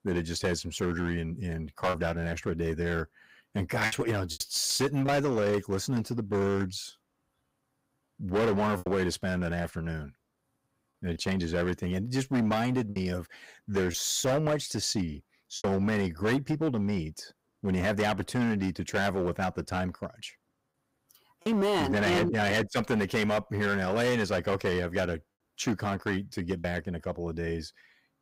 that had just had some surgery and, and carved out an extra day there. And gosh, what, well, you know, just sitting by the lake, listening to the birds. What a wonderful way to spend an afternoon. And it changes everything. And it just reminded me of there's so much to see. So many great people to meet when you have the opportunity to travel without the time crunch. Amen. Then and I, had, you know, I had something that came up here in LA, and it's like, okay, I've got to chew concrete to get back in a couple of days,